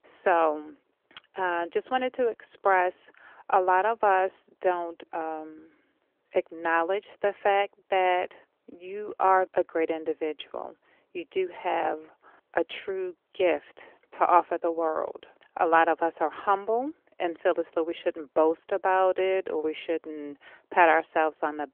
So, uh, just wanted to express a lot of us don't um, acknowledge the fact that you are a great individual, you do have a true gift to offer the world. A lot of us are humble and feel as though we shouldn't boast about it or we shouldn't pat ourselves on the